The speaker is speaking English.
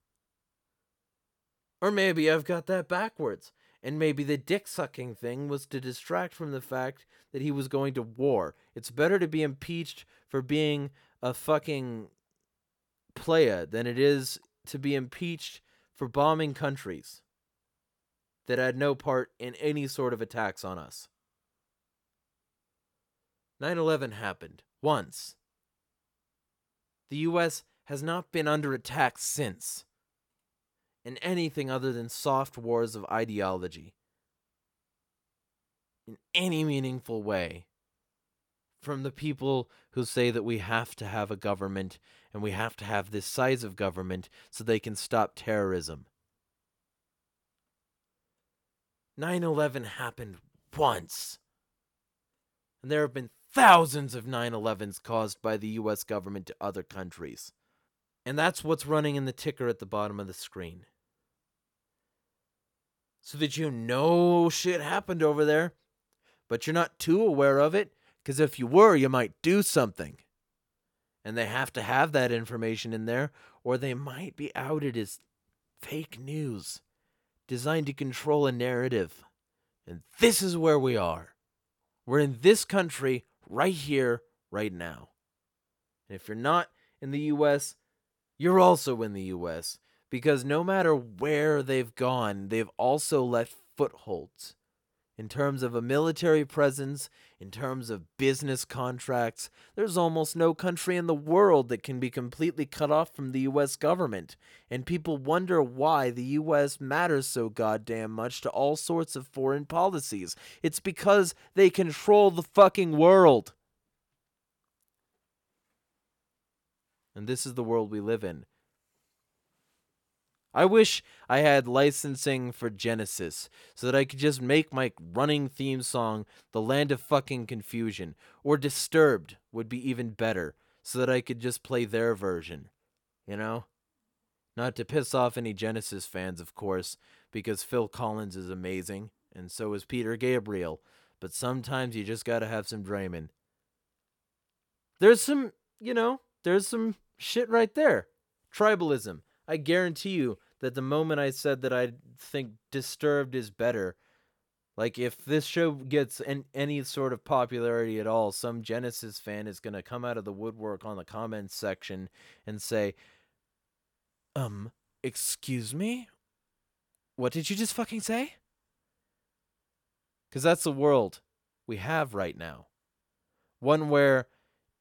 Or maybe I've got that backwards. And maybe the dick sucking thing was to distract from the fact that he was going to war. It's better to be impeached for being a fucking playa than it is to be impeached for bombing countries that had no part in any sort of attacks on us. 9-11 happened once. The US has not been under attack since in anything other than soft wars of ideology in any meaningful way from the people who say that we have to have a government and we have to have this size of government so they can stop terrorism 9/11 happened once and there have been thousands of 9/11s caused by the US government to other countries and that's what's running in the ticker at the bottom of the screen so that you know shit happened over there, but you're not too aware of it, because if you were, you might do something. And they have to have that information in there, or they might be outed as fake news designed to control a narrative. And this is where we are. We're in this country, right here, right now. And if you're not in the US, you're also in the US. Because no matter where they've gone, they've also left footholds. In terms of a military presence, in terms of business contracts, there's almost no country in the world that can be completely cut off from the US government. And people wonder why the US matters so goddamn much to all sorts of foreign policies. It's because they control the fucking world. And this is the world we live in. I wish I had licensing for Genesis so that I could just make my running theme song The Land of Fucking Confusion or Disturbed would be even better so that I could just play their version you know not to piss off any Genesis fans of course because Phil Collins is amazing and so is Peter Gabriel but sometimes you just got to have some dramin There's some you know there's some shit right there tribalism I guarantee you that the moment I said that I think Disturbed is better, like if this show gets any sort of popularity at all, some Genesis fan is going to come out of the woodwork on the comments section and say, Um, excuse me? What did you just fucking say? Because that's the world we have right now. One where